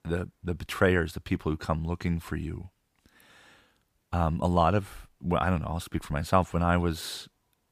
the, the betrayers, the people who come looking for you um, a lot of well, I don't know I'll speak for myself when I was